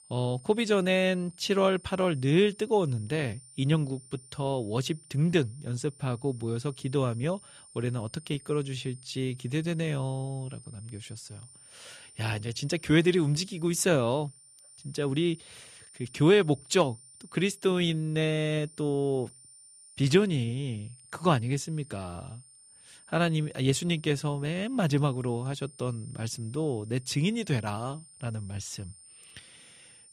어, 코비전엔 7월, 8월 늘 뜨거웠는데, 인년국부터 워십 등등 연습하고 모여서 기도하며, 올해는 어떻게 이끌어 주실지 기대되네요. 라고 남겨주셨어요. 야, 이제 진짜 교회들이 움직이고 있어요. 진짜 우리 그 교회 목적, 또 그리스도인의 또 비전이 그거 아니겠습니까? 하나님, 예수님께서 맨 마지막으로 하셨던 말씀도, 내 증인이 되라. 라는 말씀.